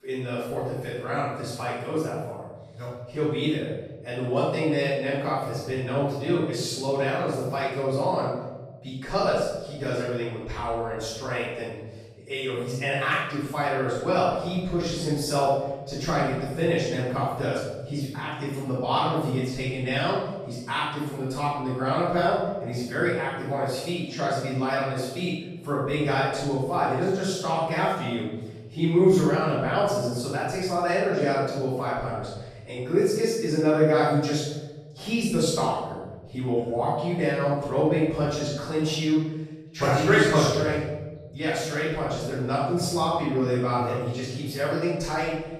in the fourth and fifth round if this fight goes that far yep. he'll be there and the one thing that Nemkov has been known to do is slow down as the fight goes on because he does everything with power and strength and you know he's an active fighter as well he pushes himself to try and get the finish Nemkov does he's active from the bottom if he gets taken down he's active from the top in the ground and pound and he's very active on his feet he tries to be light on his feet for a big guy at 205 he doesn't just stalk after you he moves around and bounces, and so that takes a lot of energy out of 205-pounders. And Glitzkus is another guy who just, he's the stalker. He will walk you down, throw big punches, clinch you, try like to use his punches. strength. Yeah, straight punches. There's nothing sloppy, really, about yep. him. He just keeps everything tight.